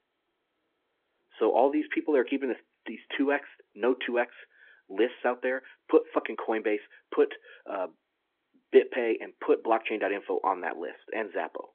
So, all these people that are keeping this, these 2x, no 2x lists out there, put fucking Coinbase, put uh, BitPay, and put blockchain.info on that list and Zappo.